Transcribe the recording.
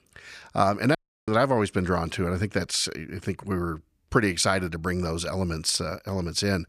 Um, and that's something that I've always been drawn to, and I think that's—I think we were pretty excited to bring those elements uh, elements in.